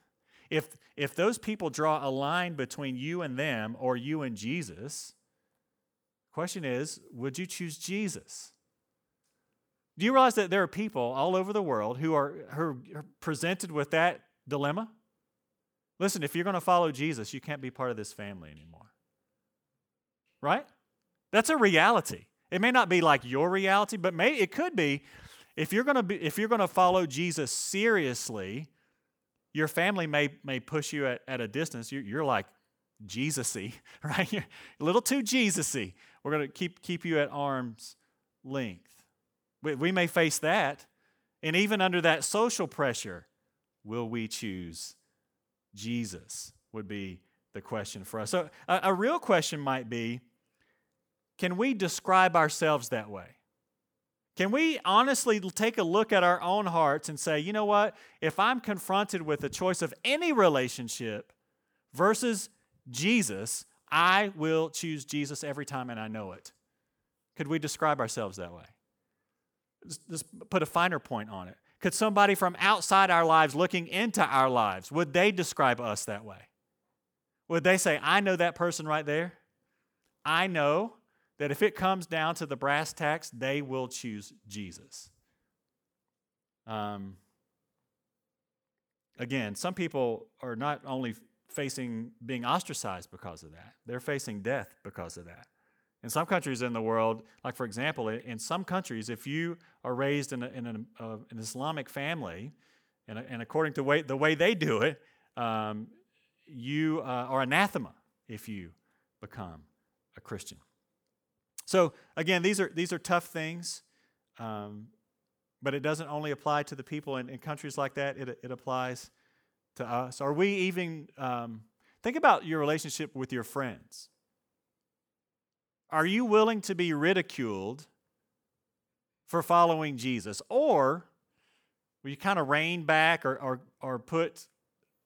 if if those people draw a line between you and them or you and Jesus, the question is, would you choose Jesus? do you realize that there are people all over the world who are, who are presented with that dilemma listen if you're going to follow jesus you can't be part of this family anymore right that's a reality it may not be like your reality but may, it could be if you're going to be if you're going to follow jesus seriously your family may, may push you at, at a distance you're like jesusy right you're a little too Jesus-y. we're going to keep, keep you at arms length we may face that. And even under that social pressure, will we choose Jesus? Would be the question for us. So, a real question might be can we describe ourselves that way? Can we honestly take a look at our own hearts and say, you know what? If I'm confronted with a choice of any relationship versus Jesus, I will choose Jesus every time and I know it. Could we describe ourselves that way? Just put a finer point on it. Could somebody from outside our lives looking into our lives, would they describe us that way? Would they say, I know that person right there? I know that if it comes down to the brass tacks, they will choose Jesus. Um, again, some people are not only facing being ostracized because of that, they're facing death because of that. In some countries in the world, like for example, in some countries, if you are raised in, a, in a, a, an Islamic family, and, and according to way, the way they do it, um, you uh, are anathema if you become a Christian. So again, these are, these are tough things, um, but it doesn't only apply to the people in, in countries like that, it, it applies to us. Are we even, um, think about your relationship with your friends. Are you willing to be ridiculed for following Jesus? Or will you kind of rein back or, or, or put